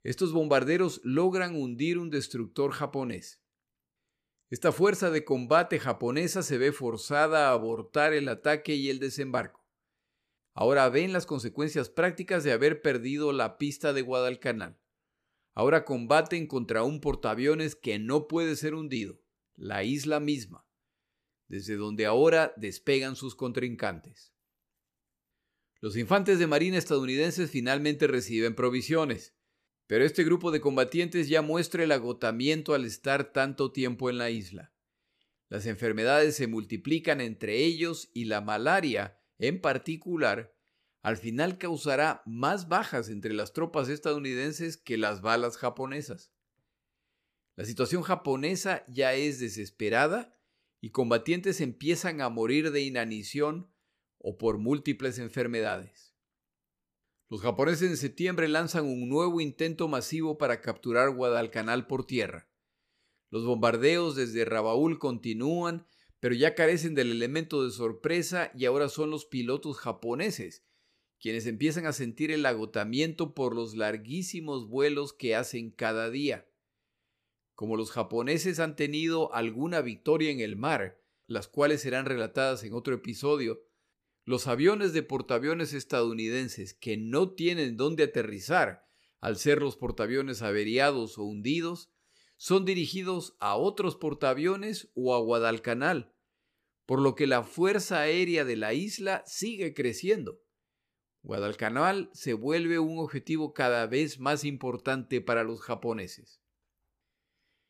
estos bombarderos logran hundir un destructor japonés. Esta fuerza de combate japonesa se ve forzada a abortar el ataque y el desembarco. Ahora ven las consecuencias prácticas de haber perdido la pista de Guadalcanal. Ahora combaten contra un portaaviones que no puede ser hundido, la isla misma, desde donde ahora despegan sus contrincantes. Los infantes de marina estadounidenses finalmente reciben provisiones. Pero este grupo de combatientes ya muestra el agotamiento al estar tanto tiempo en la isla. Las enfermedades se multiplican entre ellos y la malaria en particular al final causará más bajas entre las tropas estadounidenses que las balas japonesas. La situación japonesa ya es desesperada y combatientes empiezan a morir de inanición o por múltiples enfermedades. Los japoneses en septiembre lanzan un nuevo intento masivo para capturar Guadalcanal por tierra. Los bombardeos desde Rabaul continúan, pero ya carecen del elemento de sorpresa y ahora son los pilotos japoneses quienes empiezan a sentir el agotamiento por los larguísimos vuelos que hacen cada día. Como los japoneses han tenido alguna victoria en el mar, las cuales serán relatadas en otro episodio, los aviones de portaaviones estadounidenses que no tienen dónde aterrizar al ser los portaaviones averiados o hundidos son dirigidos a otros portaaviones o a Guadalcanal, por lo que la fuerza aérea de la isla sigue creciendo. Guadalcanal se vuelve un objetivo cada vez más importante para los japoneses.